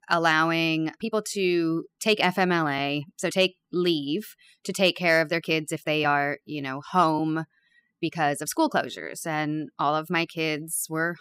allowing people to take fmla so take leave to take care of their kids if they are you know home because of school closures and all of my kids were